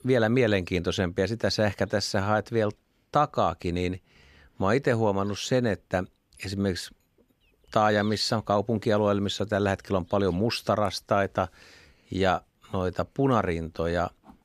vielä mielenkiintoisempia. sitä sä ehkä tässä haet vielä takaakin, niin mä itse huomannut sen, että esimerkiksi Taajamissa, kaupunkialueilla, missä tällä hetkellä on paljon mustarastaita ja noita punarintoja